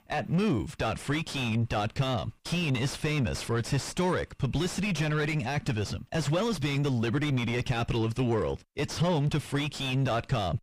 at move.freekeene.com. Keene is famous for its historic, publicity generating activism, as well as being the Liberty Media Capital of the world. It's home to freekeen.com,